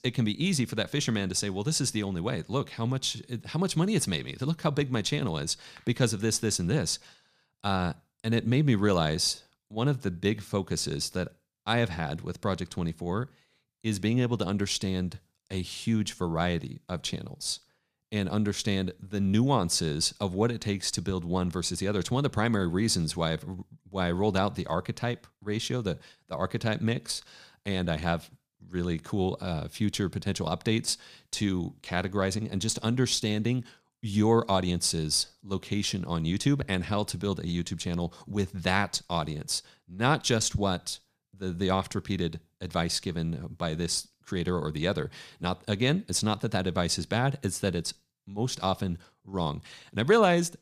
it can be easy for that fisherman to say, "Well, this is the only way. Look how much how much money it's made me. Look how big my channel is because of this, this, and this." Uh, and it made me realize one of the big focuses that I have had with Project Twenty Four is being able to understand a huge variety of channels. And understand the nuances of what it takes to build one versus the other. It's one of the primary reasons why I've, why I rolled out the archetype ratio, the, the archetype mix, and I have really cool uh, future potential updates to categorizing and just understanding your audience's location on YouTube and how to build a YouTube channel with that audience, not just what the the oft repeated advice given by this. Creator or the other. Now, again, it's not that that advice is bad; it's that it's most often wrong. And I realized,